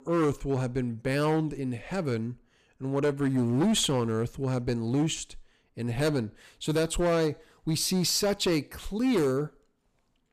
earth will have been bound in heaven and whatever you loose on earth will have been loosed in heaven so that's why we see such a clear